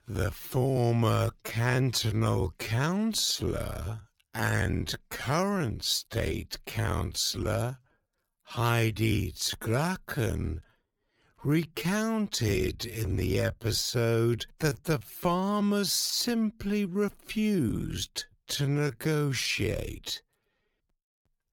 The former cantonal councillor and current state councillor, Heidi Zgracken, recounted in the episode that the farmers simply refused to negotiate